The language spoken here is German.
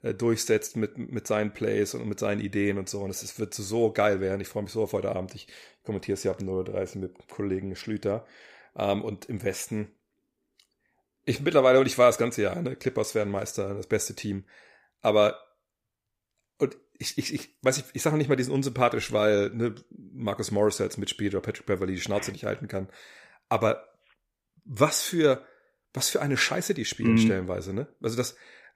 durchsetzt mit, mit seinen Plays und mit seinen Ideen und so. Und es wird so geil werden. Ich freue mich so auf heute Abend. Ich kommentiere es ja ab 030 mit dem Kollegen Schlüter. Und im Westen. Ich mittlerweile, und ich war das ganze Jahr, ne, Clippers werden Meister, das beste Team. Aber, und ich, ich, ich weiß ich, ich sage nicht mal diesen unsympathisch, weil, ne, Marcus Morris als oder Patrick Beverly, die Schnauze nicht halten kann. Aber was für, was für eine Scheiße die spielen mhm. stellenweise, ne? Also das,